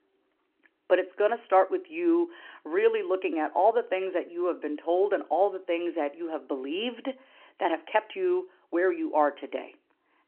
But it's gonna start with you really looking at all the things that you have been told and all the things that you have believed that have kept you where you are today.